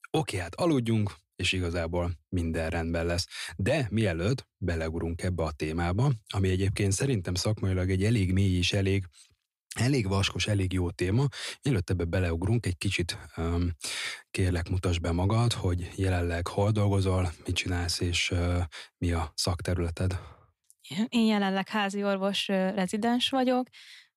oké, okay, hát aludjunk, és igazából minden rendben lesz. De mielőtt belegurunk ebbe a témába, ami egyébként szerintem szakmailag egy elég mély is elég, Elég vaskos, elég jó téma. Mielőtt ebbe beleugrunk, egy kicsit kérlek mutasd be magad, hogy jelenleg hol dolgozol, mit csinálsz, és mi a szakterületed? Én jelenleg házi orvos rezidens vagyok.